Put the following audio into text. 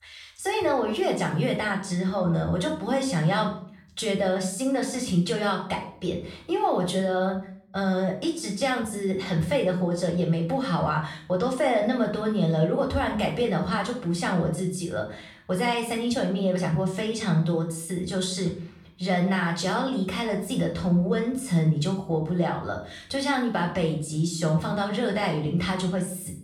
。所以呢，我越长越大之后呢，我就不会想要觉得新的事情就要改变，因为我觉得，呃，一直这样子很废的活着也没不好啊。我都废了那么多年了，如果突然改变的话，就不像我自己了。我在《三星秀》里面也有讲过非常多次，就是。人呐、啊，只要离开了自己的同温层，你就活不了了。就像你把北极熊放到热带雨林，它就会死